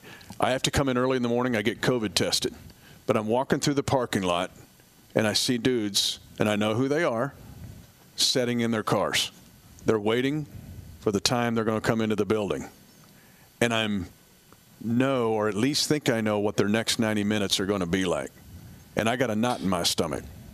I have to come in early in the morning, I get COVID tested. But I'm walking through the parking lot and I see dudes and I know who they are setting in their cars. They're waiting for the time they're gonna come into the building. And I'm know or at least think I know what their next ninety minutes are gonna be like. And I got a knot in my stomach.